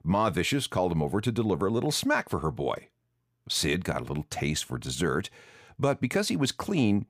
ma vicious called him over to deliver a little smack for her boy sid got a little taste for dessert but because he was clean